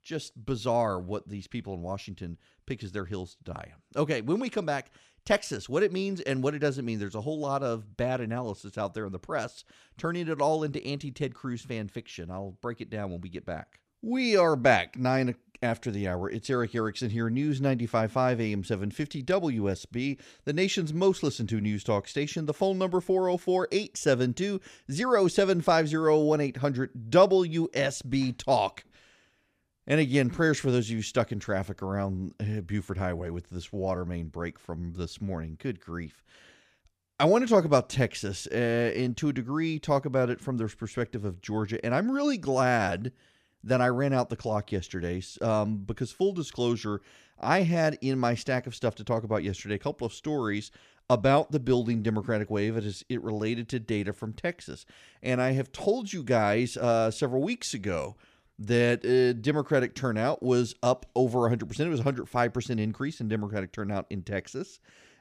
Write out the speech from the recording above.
just bizarre what these people in washington pick as their hills to die on. okay, when we come back. Texas, what it means and what it doesn't mean. There's a whole lot of bad analysis out there in the press, turning it all into anti Ted Cruz fan fiction. I'll break it down when we get back. We are back, 9 after the hour. It's Eric Erickson here, News 955 AM 750 WSB, the nation's most listened to news talk station. The phone number 404 872 WSB Talk. And again, prayers for those of you stuck in traffic around Buford Highway with this water main break from this morning. Good grief! I want to talk about Texas, and to a degree, talk about it from the perspective of Georgia. And I'm really glad that I ran out the clock yesterday, um, because full disclosure, I had in my stack of stuff to talk about yesterday a couple of stories about the building Democratic wave as it, it related to data from Texas. And I have told you guys uh, several weeks ago. That uh, democratic turnout was up over 100 percent. It was 105 percent increase in democratic turnout in Texas. Uh,